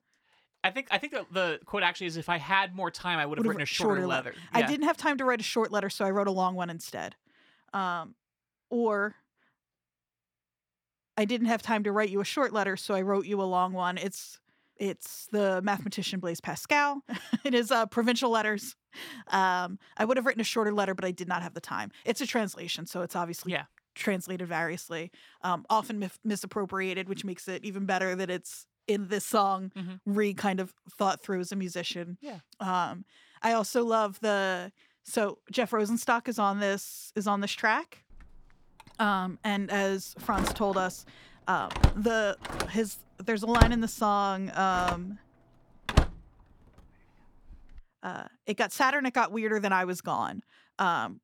I think I think the, the quote actually is: If I had more time, I would, would have written have, a shorter, shorter letter. letter. Yeah. I didn't have time to write a short letter, so I wrote a long one instead, um, or. I didn't have time to write you a short letter, so I wrote you a long one. It's it's the mathematician Blaise Pascal. it is uh provincial letters. Um, I would have written a shorter letter, but I did not have the time. It's a translation, so it's obviously yeah. translated variously, um, often m- misappropriated, which makes it even better that it's in this song. Mm-hmm. Re kind of thought through as a musician. Yeah. Um, I also love the so Jeff Rosenstock is on this is on this track. Um, and as Franz told us, um, the his there's a line in the song. Um, where did it go? Uh, it got Saturn, it got weirder than I was gone, um,